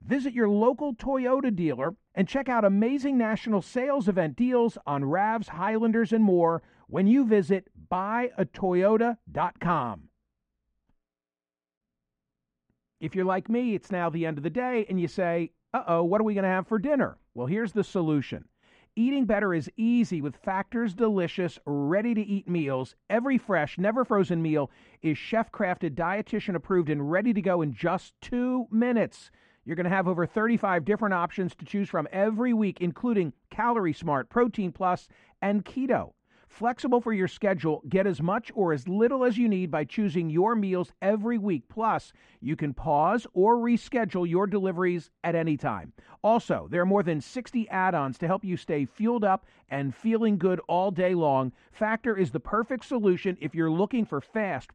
Visit your local Toyota dealer and check out amazing national sales event deals on RAVs, Highlanders, and more when you visit buyatoyota.com. If you're like me, it's now the end of the day and you say, uh oh, what are we going to have for dinner? Well, here's the solution. Eating better is easy with factors, delicious, ready to eat meals. Every fresh, never frozen meal is chef crafted, dietitian approved, and ready to go in just two minutes. You're going to have over 35 different options to choose from every week, including Calorie Smart, Protein Plus, and Keto. Flexible for your schedule, get as much or as little as you need by choosing your meals every week. Plus, you can pause or reschedule your deliveries at any time. Also, there are more than 60 add ons to help you stay fueled up and feeling good all day long. Factor is the perfect solution if you're looking for fast,